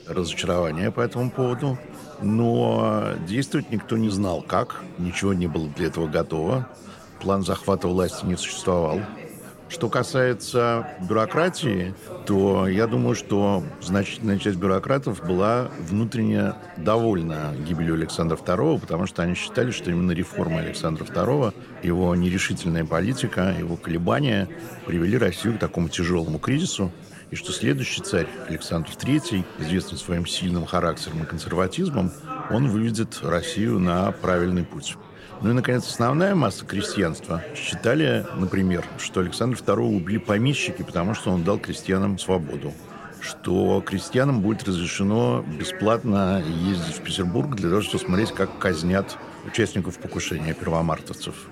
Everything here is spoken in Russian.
разочарования по этому поводу. Но действовать никто не знал, как. Ничего не было для этого готово. План захвата власти не существовал. Что касается бюрократии, то я думаю, что значительная часть бюрократов была внутренне довольна гибелью Александра II, потому что они считали, что именно реформа Александра II, его нерешительная политика, его колебания привели Россию к такому тяжелому кризису, и что следующий царь Александр III, известный своим сильным характером и консерватизмом, он выведет Россию на правильный путь. Ну и, наконец, основная масса крестьянства считали, например, что Александр II убили помещики, потому что он дал крестьянам свободу что крестьянам будет разрешено бесплатно ездить в Петербург для того, чтобы смотреть, как казнят участников покушения первомартовцев.